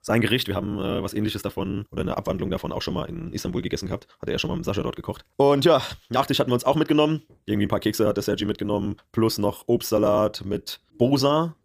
sein Gericht. Wir haben äh, was ähnliches davon oder eine Abwandlung davon auch schon mal in Istanbul gegessen gehabt. Hatte er schon mal mit Sascha dort gekocht. Und ja, nachtisch hatten wir uns auch mitgenommen. Irgendwie ein paar Kekse hat der Sergi mitgenommen plus noch Obstsalat mit Bosa